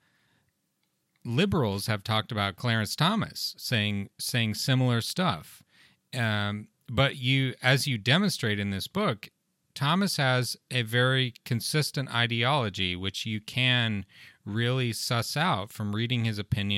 liberals have talked about clarence thomas saying, saying similar stuff um, but you, as you demonstrate in this book thomas has a very consistent ideology which you can really suss out from reading his